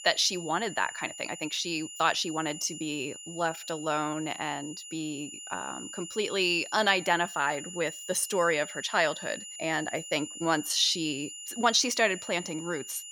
that she wanted that kind of thing i think she thought she wanted to be left alone and be um, completely unidentified with the story of her childhood and i think once she once she started planting roots